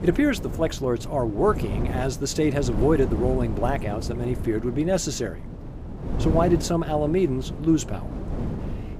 It appears the flex alerts are working as the state has avoided the rolling blackouts that many feared would be necessary so why did some alamedans lose power